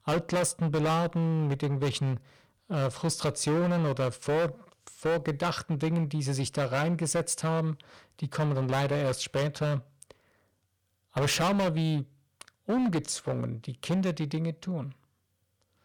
Altlasten beladen, mit irgendwelchen äh, Frustrationen oder vorgedachten Dingen, die sie sich da reingesetzt haben, die kommen dann leider erst später. Aber schau mal, wie ungezwungen die Kinder die Dinge tun.